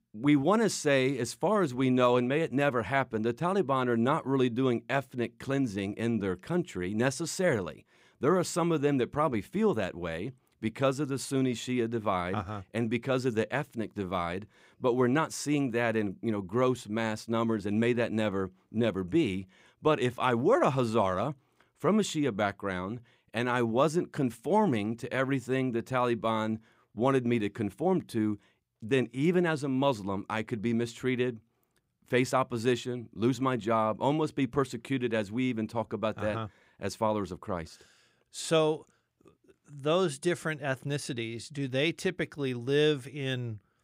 we want to say, as far as we know, and may it never happen, the Taliban are not really doing ethnic cleansing in their country necessarily. There are some of them that probably feel that way because of the Sunni Shia divide uh-huh. and because of the ethnic divide but we're not seeing that in you know gross mass numbers and may that never never be but if i were a hazara from a shia background and i wasn't conforming to everything the taliban wanted me to conform to then even as a muslim i could be mistreated face opposition lose my job almost be persecuted as we even talk about that uh-huh. as followers of christ so those different ethnicities do they typically live in